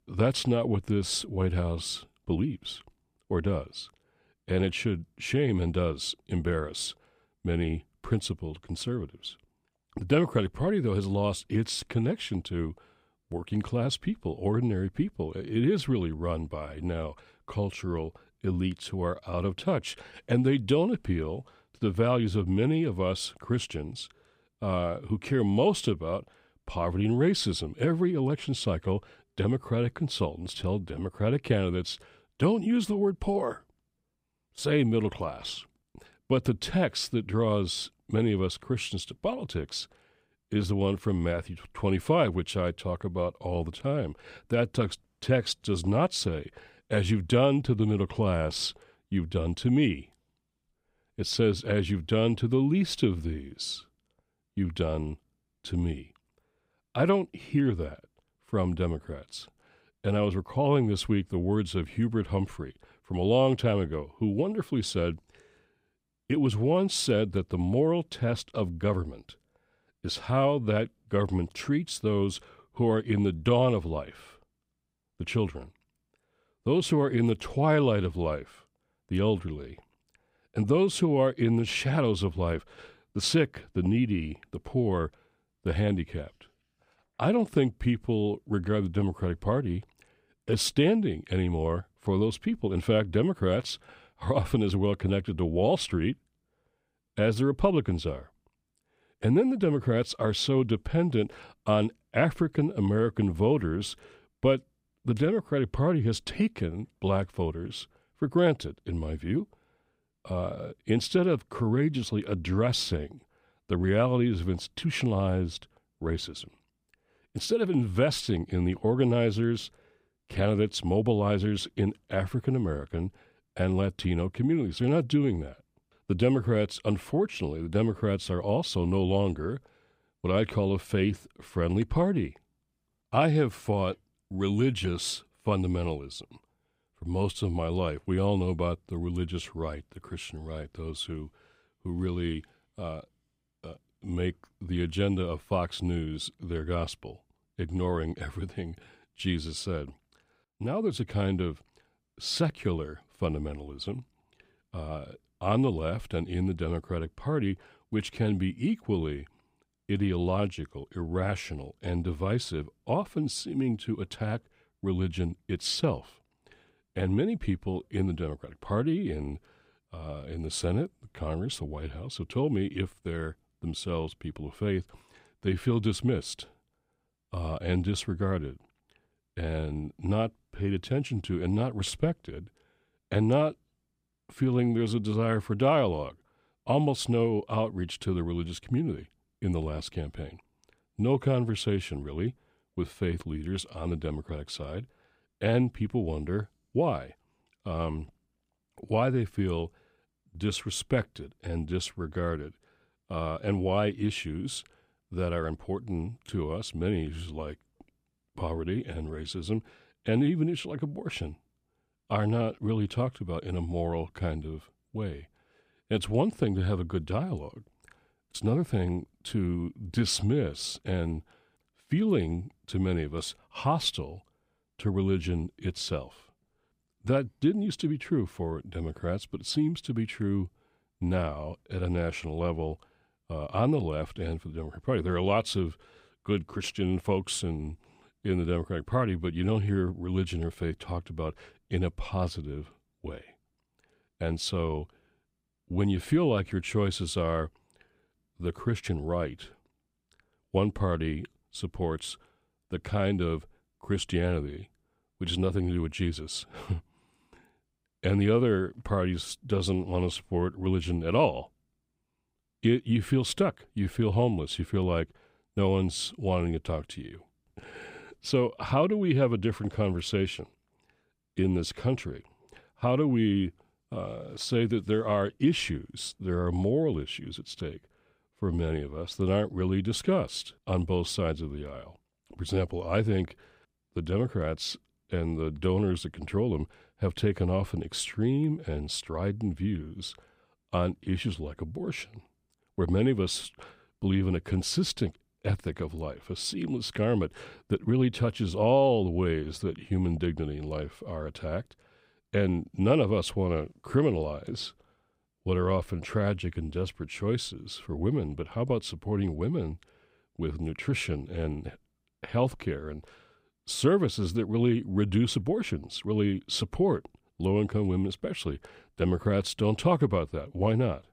That's not what this White House believes or does. And it should shame and does embarrass many principled conservatives. The Democratic Party, though, has lost its connection to working class people, ordinary people. It is really run by now cultural elites who are out of touch, and they don't appeal to the values of many of us Christians. Uh, who care most about poverty and racism? Every election cycle, Democratic consultants tell Democratic candidates, don't use the word poor, say middle class. But the text that draws many of us Christians to politics is the one from Matthew 25, which I talk about all the time. That text does not say, as you've done to the middle class, you've done to me. It says, as you've done to the least of these. You've done to me. I don't hear that from Democrats. And I was recalling this week the words of Hubert Humphrey from a long time ago, who wonderfully said It was once said that the moral test of government is how that government treats those who are in the dawn of life, the children, those who are in the twilight of life, the elderly, and those who are in the shadows of life. The sick, the needy, the poor, the handicapped. I don't think people regard the Democratic Party as standing anymore for those people. In fact, Democrats are often as well connected to Wall Street as the Republicans are. And then the Democrats are so dependent on African American voters, but the Democratic Party has taken black voters for granted, in my view. Uh, instead of courageously addressing the realities of institutionalized racism, instead of investing in the organizers, candidates, mobilizers in African American and Latino communities, they're not doing that. The Democrats, unfortunately, the Democrats are also no longer what I call a faith friendly party. I have fought religious fundamentalism. Most of my life, we all know about the religious right, the Christian right, those who, who really uh, uh, make the agenda of Fox News their gospel, ignoring everything Jesus said. Now there's a kind of secular fundamentalism uh, on the left and in the Democratic Party, which can be equally ideological, irrational, and divisive, often seeming to attack religion itself and many people in the democratic party, in, uh, in the senate, the congress, the white house, have told me if they're themselves people of faith, they feel dismissed uh, and disregarded and not paid attention to and not respected and not feeling there's a desire for dialogue, almost no outreach to the religious community in the last campaign. no conversation, really, with faith leaders on the democratic side. and people wonder, why? Um, why they feel disrespected and disregarded, uh, and why issues that are important to us, many issues like poverty and racism, and even issues like abortion, are not really talked about in a moral kind of way. It's one thing to have a good dialogue, it's another thing to dismiss and feeling, to many of us, hostile to religion itself. That didn't used to be true for Democrats, but it seems to be true now at a national level uh, on the left and for the Democratic Party. There are lots of good Christian folks in, in the Democratic Party, but you don't hear religion or faith talked about in a positive way. And so when you feel like your choices are the Christian right, one party supports the kind of Christianity which has nothing to do with Jesus. And the other party doesn't want to support religion at all, it, you feel stuck. You feel homeless. You feel like no one's wanting to talk to you. So, how do we have a different conversation in this country? How do we uh, say that there are issues, there are moral issues at stake for many of us that aren't really discussed on both sides of the aisle? For example, I think the Democrats and the donors that control them have taken often extreme and strident views on issues like abortion where many of us believe in a consistent ethic of life a seamless garment that really touches all the ways that human dignity and life are attacked and none of us want to criminalize what are often tragic and desperate choices for women but how about supporting women with nutrition and health care and Services that really reduce abortions, really support low income women, especially. Democrats don't talk about that. Why not?